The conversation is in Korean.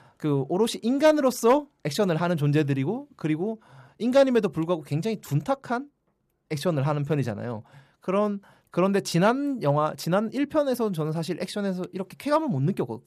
인간으로서 액션을 하는 존재들이고 그리고 인간임에도 불구하고 굉장히 둔탁한 액션을 하는 편이잖아요 그런 그런데 지난 영화 지난 일 편에서는 저는 사실 액션에서 이렇게 쾌감을 못, 느꼈,